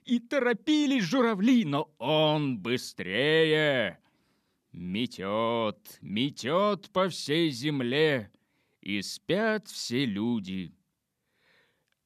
И торопились журавли, но он быстрее! Метет, метет по всей земле, и спят все люди.